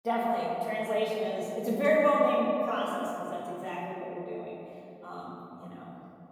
definitely translation is it's a very well named process because that's exactly what we're doing um, you know